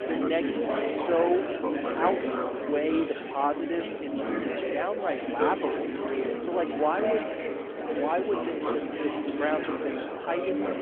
the negatives so outweigh the positives it's it's downright laughable. So like why would why would the, the the the Browns who have been the tightest